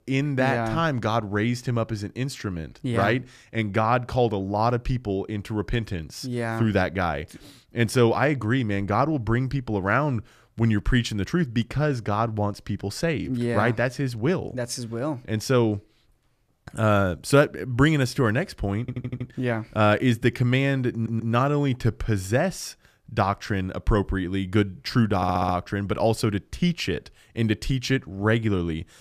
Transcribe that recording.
in that yeah. time god raised him up as an instrument yeah. right and god called a lot of people into repentance yeah. through that guy and so i agree man god will bring people around when you're preaching the truth because god wants people saved yeah. right that's his will that's his will and so uh, so that, bringing us to our next point, yeah, uh, is the command not only to possess doctrine appropriately, good, true doctrine, but also to teach it and to teach it regularly.